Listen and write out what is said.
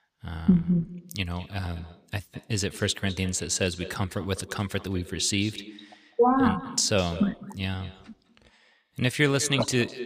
You know, um, I th- is it First Corinthians that says we comfort with the comfort that we've received? Wow. And so, yeah. And if you're listening to